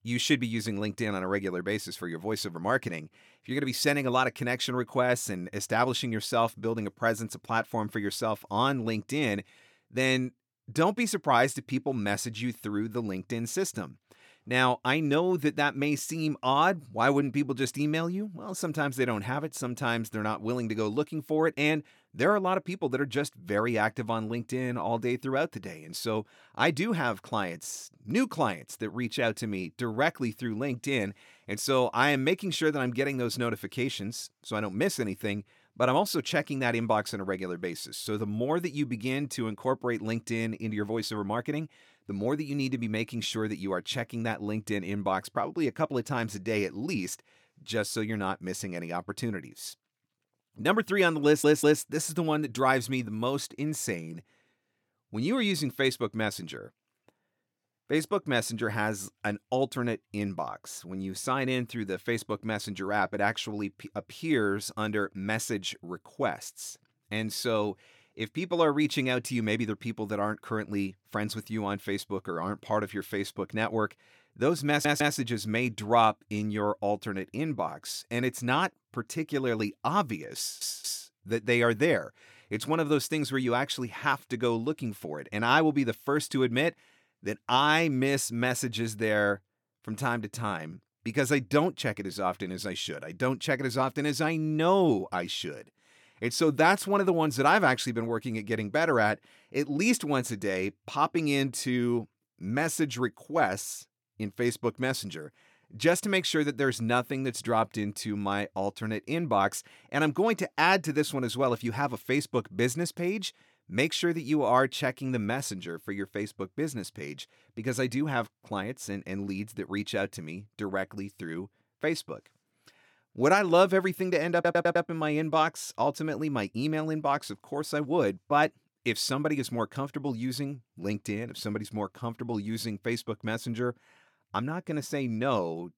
you should be using LinkedIn on a regular basis for your voiceover marketing. If you're gonna be sending a lot of connection requests and establishing yourself, building a presence, a platform for yourself on LinkedIn, then don't be surprised if people message you through the LinkedIn system. Now, I know that that may seem odd. Why wouldn't people just email you? Well, sometimes they don't have it. Sometimes they're not willing to go looking for it. And there are a lot of people that are just very active on LinkedIn all day throughout the day. And so I do have clients, new clients that reach out to me directly through LinkedIn. And so I am making sure that I'm getting those notifications so I don't miss anything. But I'm also checking that inbox on a regular basis. So, the more that you begin to incorporate LinkedIn into your voiceover marketing, the more that you need to be making sure that you are checking that LinkedIn inbox probably a couple of times a day at least, just so you're not missing any opportunities. Number three on the list this is the one that drives me the most insane. When you are using Facebook Messenger, Facebook Messenger has an alternate inbox. When you sign in through the Facebook Messenger app, it actually p- appears under message requests. And so if people are reaching out to you, maybe they're people that aren't currently friends with you on Facebook or aren't part of your Facebook network, those messages may drop in your alternate inbox. And it's not particularly obvious that they are there. It's one of those things where you actually have to go looking for it. And I will be the first to admit, that I miss messages there from time to time because I don't check it as often as I should. I don't check it as often as I know I should. And so that's one of the ones that I've actually been working at getting better at at least once a day, popping into message requests in Facebook Messenger just to make sure that there's nothing that's dropped into my alternate inbox. And I'm going to add to this one as well if you have a Facebook business page, Make sure that you are checking the messenger for your Facebook business page because I do have clients and, and leads that reach out to me directly through Facebook. Would I love everything to end up in my inbox? Ultimately, my email inbox, of course I would. But if somebody is more comfortable using LinkedIn, if somebody's more comfortable using Facebook Messenger, I'm not going to say no